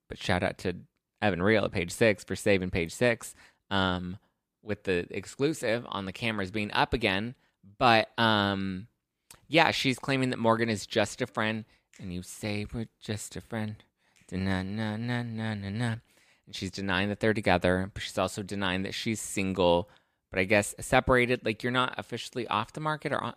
but shout out to Evan Real at page six for saving page six um, with the exclusive on the cameras being up again. But um, yeah, she's claiming that Morgan is just a friend, and you say we're just a friend. Na, na, na, na, na, na. And she's denying that they're together, but she's also denying that she's single. But I guess separated, like you're not officially off the market, or on,